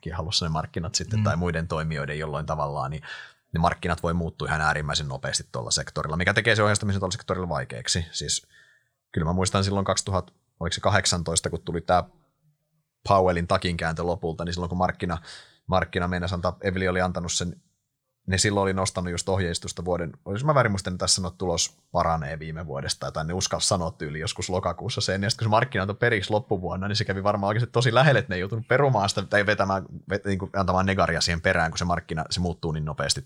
hallussa ne markkinat sitten mm. tai muiden toimijoiden jolloin tavallaan, niin ne markkinat voi muuttua ihan äärimmäisen nopeasti tuolla sektorilla, mikä tekee se ohjastamisen tuolla sektorilla vaikeaksi. Siis, kyllä mä muistan silloin 2018, kun tuli tämä Powellin takinkääntö lopulta, niin silloin kun markkina, markkina meinasi antaa, oli antanut sen ne silloin oli nostanut just ohjeistusta vuoden, olisin mä väärin tässä sanoa, tulos paranee viime vuodesta tai ne uskaltaisi sanoa tyyli joskus lokakuussa sen. Ja sitten kun se periksi loppuvuonna, niin se kävi varmaan oikeasti tosi lähelle, että ne ei joutunut perumaan sitä tai vetämään, vetä, niin kuin antamaan negaria siihen perään, kun se markkina se muuttuu niin nopeasti